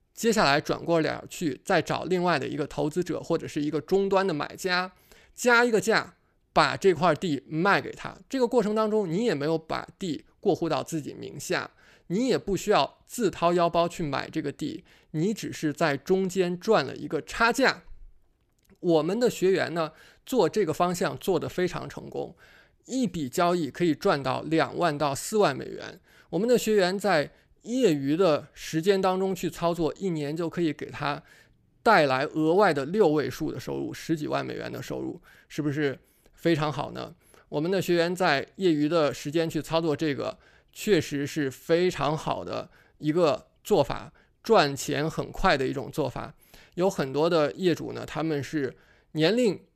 接下来转过脸去再找另外的一个投资者或者是一个终端的买家，加一个价把这块地卖给他。这个过程当中，你也没有把地过户到自己名下，你也不需要自掏腰包去买这个地，你只是在中间赚了一个差价。我们的学员呢，做这个方向做得非常成功，一笔交易可以赚到两万到四万美元。我们的学员在业余的时间当中去操作，一年就可以给他带来额外的六位数的收入，十几万美元的收入，是不是非常好呢？我们的学员在业余的时间去操作这个，确实是非常好的一个做法，赚钱很快的一种做法。有很多的业主呢，他们是年龄